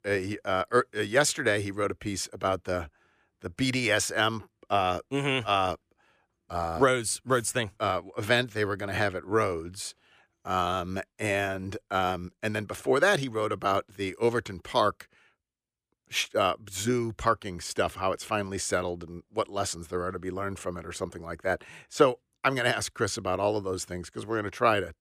he, uh, he, uh, er, uh, yesterday, he wrote a piece about the the BDSM uh, mm-hmm. uh, uh, Rhodes, Rhodes thing. Uh, event they were going to have at Rhodes. Um, and um, And then before that, he wrote about the Overton Park uh, zoo parking stuff, how it's finally settled and what lessons there are to be learned from it, or something like that. So, I'm going to ask Chris about all of those things because we're going to try to